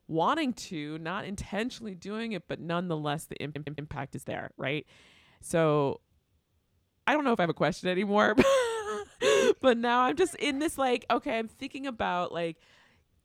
wanting to, not intentionally doing it, but nonetheless the impact is there, right? So I don't know if I have a question anymore, but now I'm just in this like, okay, I'm thinking about like